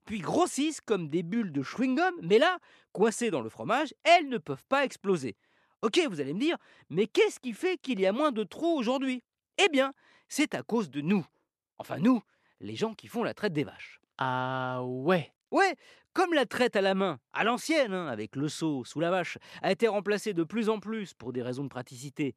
puis grossissent comme des bulles de chewing-gum, mais là, coincées dans le fromage, elles ne peuvent pas exploser. Ok, vous allez me dire, mais qu'est-ce qui fait qu'il y a moins de trous aujourd'hui Eh bien, c'est à cause de nous. Enfin, nous, les gens qui font la traite des vaches. Ah ouais Ouais, comme la traite à la main à l'ancienne, hein, avec le seau sous la vache, a été remplacée de plus en plus pour des raisons de praticité